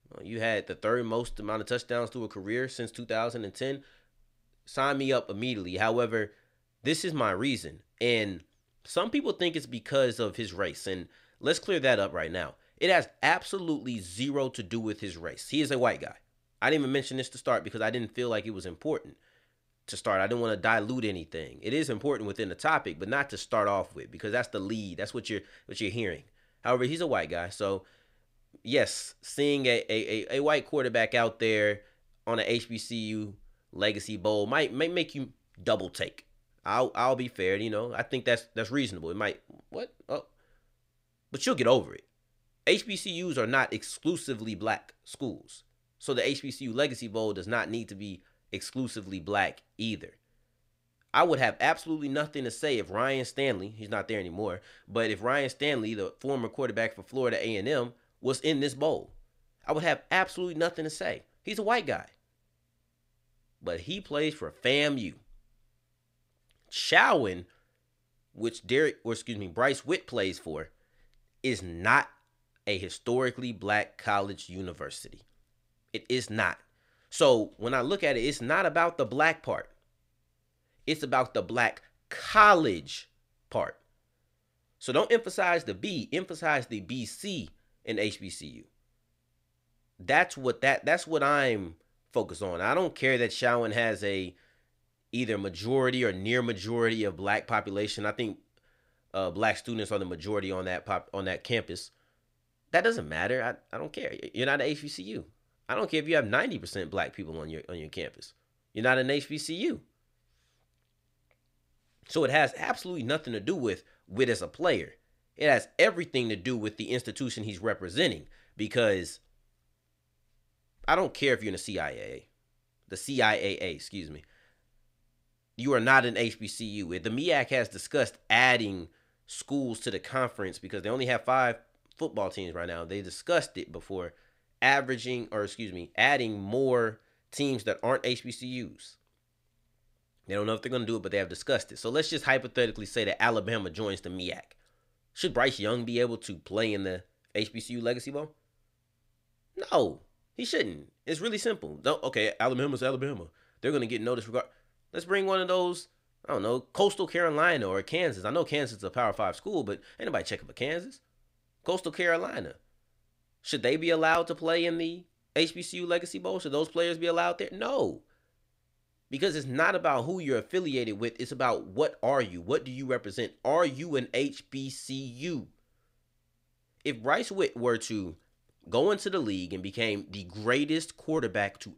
You had the third most amount of touchdowns through a career since 2010. Sign me up immediately. However, this is my reason. And some people think it's because of his race. And let's clear that up right now. It has absolutely zero to do with his race. He is a white guy. I didn't even mention this to start because I didn't feel like it was important to start. I didn't want to dilute anything. It is important within the topic, but not to start off with, because that's the lead. That's what you're what you're hearing. However, he's a white guy, so Yes, seeing a, a a a white quarterback out there on a HBCU Legacy Bowl might might make you double take. I'll I'll be fair, you know. I think that's that's reasonable. It might what oh. but you'll get over it. HBCUs are not exclusively black schools, so the HBCU Legacy Bowl does not need to be exclusively black either. I would have absolutely nothing to say if Ryan Stanley. He's not there anymore, but if Ryan Stanley, the former quarterback for Florida A and M. Was in this bowl, I would have absolutely nothing to say. He's a white guy, but he plays for FAMU. Chowin, which Derek, or excuse me, Bryce Witt plays for, is not a historically black college university. It is not. So when I look at it, it's not about the black part. It's about the black college part. So don't emphasize the B. Emphasize the BC in HBCU. That's what that that's what I'm focused on. I don't care that Shawin has a either majority or near majority of black population. I think uh, black students are the majority on that pop on that campus. That doesn't matter. I, I don't care. You're not an HBCU. I don't care if you have ninety percent black people on your on your campus. You're not an HBCU. So it has absolutely nothing to do with with as a player. It has everything to do with the institution he's representing. Because I don't care if you're in the CIAA. The CIAA, excuse me. You are not an HBCU. The MIAC has discussed adding schools to the conference because they only have five football teams right now. They discussed it before. Averaging, or excuse me, adding more teams that aren't HBCUs. They don't know if they're gonna do it, but they have discussed it. So let's just hypothetically say that Alabama joins the MIAC should bryce young be able to play in the hbcu legacy bowl no he shouldn't it's really simple don't, okay alabama's alabama they're gonna get noticed regar- let's bring one of those i don't know coastal carolina or kansas i know kansas is a power five school but anybody check up on kansas coastal carolina should they be allowed to play in the hbcu legacy bowl should those players be allowed there no because it's not about who you're affiliated with. It's about what are you? What do you represent? Are you an HBCU? If Bryce Witt were to go into the league and became the greatest quarterback to